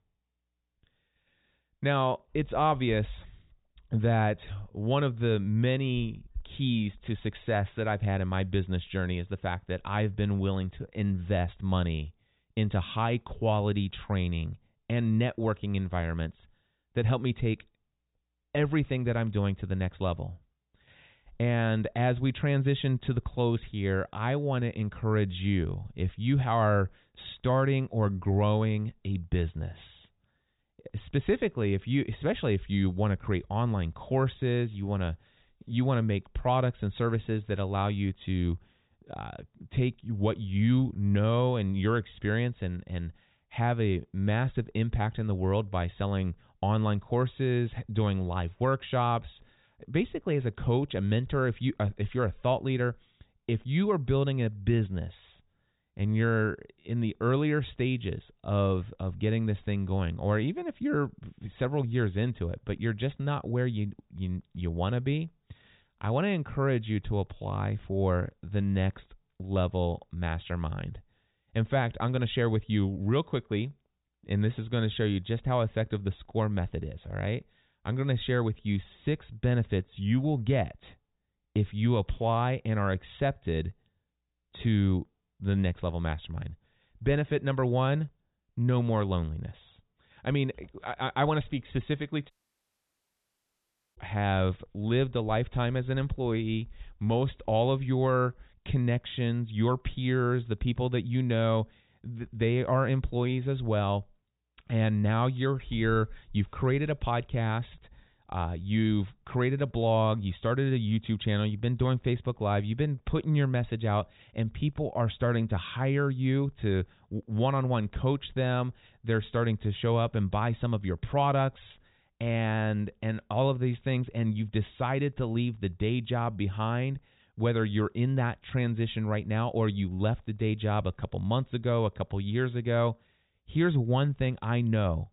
Now, it's obvious that one of the many keys to success that I've had in my business journey is the fact that I've been willing to invest money into high quality training and networking environments that help me take everything that I'm doing to the next level and as we transition to the close here i want to encourage you if you are starting or growing a business specifically if you especially if you want to create online courses you want to you want to make products and services that allow you to uh, take what you know and your experience and and have a massive impact in the world by selling online courses doing live workshops Basically as a coach, a mentor if you if you're a thought leader, if you are building a business and you're in the earlier stages of of getting this thing going or even if you're several years into it but you're just not where you you, you want to be, I want to encourage you to apply for the next level mastermind. In fact, I'm going to share with you real quickly and this is going to show you just how effective the score method is, all right? I'm going to share with you six benefits you will get if you apply and are accepted to the Next Level Mastermind. Benefit number one no more loneliness. I mean, I, I want to speak specifically to have lived a lifetime as an employee. Most all of your connections, your peers, the people that you know, they are employees as well and now you're here you've created a podcast uh, you've created a blog you started a youtube channel you've been doing facebook live you've been putting your message out and people are starting to hire you to one-on-one coach them they're starting to show up and buy some of your products and and all of these things and you've decided to leave the day job behind whether you're in that transition right now or you left the day job a couple months ago a couple years ago Here's one thing I know